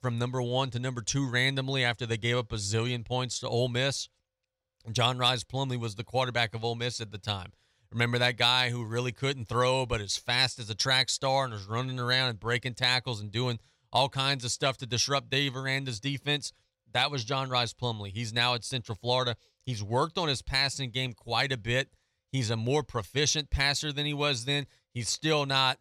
from number one to number two randomly after they gave up a zillion points to Ole Miss. John Rice Plumley was the quarterback of Ole Miss at the time. Remember that guy who really couldn't throw, but as fast as a track star, and was running around and breaking tackles and doing. All kinds of stuff to disrupt Dave Aranda's defense. That was John Rice Plumley. He's now at Central Florida. He's worked on his passing game quite a bit. He's a more proficient passer than he was then. He's still not,